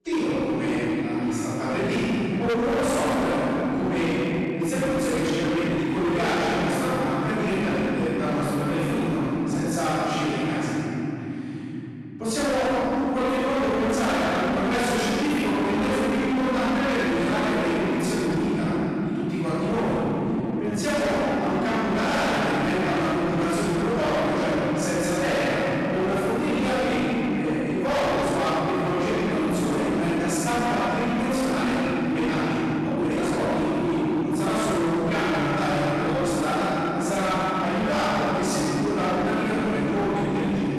come la stampa 3D o un nuovo software come il servizio che ci permette di collegarci alla nostra banca direttamente dal nostro telefonino senza uscire di casa. Possiamo in qualche modo pensare al progresso scientifico come il mezzo più importante per migliorare le condizioni di vita di tutti quanti noi. Pensiamo a un campo da rare che diventa una coltivazione idroponica, cioè senza terra, o una fonderia che evolve la sua tecnologia di produzione e diventa stampa tridimensionale di metalli. Oppure, nei trasporti, in cui non sarà solo un camion andare per l'autostrada, ma sarà aiutato e seguito da un navigatore molto